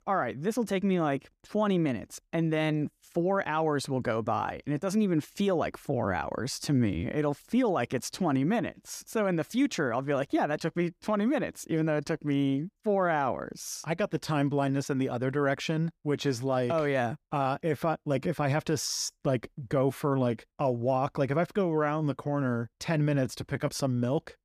all right, this will take me like twenty minutes, and then. Four hours will go by, and it doesn't even feel like four hours to me. It'll feel like it's twenty minutes. So in the future, I'll be like, "Yeah, that took me twenty minutes, even though it took me four hours." I got the time blindness in the other direction, which is like, "Oh yeah, uh, if I like, if I have to like go for like a walk, like if I have to go around the corner ten minutes to pick up some milk,